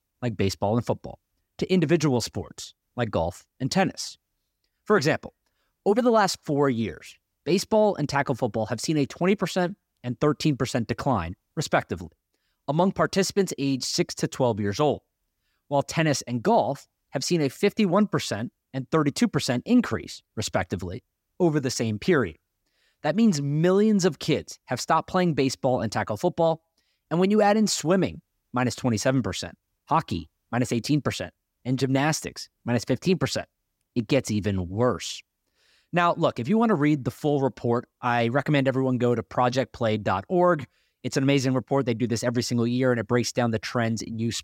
like baseball and football, to individual sports, like golf and tennis. For example, over the last four years, baseball and tackle football have seen a 20% and 13% decline, respectively, among participants aged 6 to 12 years old. While tennis and golf have seen a 51% and 32% increase, respectively, over the same period. That means millions of kids have stopped playing baseball and tackle football. And when you add in swimming, minus 27%, hockey, minus 18%, and gymnastics, minus 15%, it gets even worse. Now, look, if you want to read the full report, I recommend everyone go to projectplay.org. It's an amazing report. They do this every single year and it breaks down the trends in youth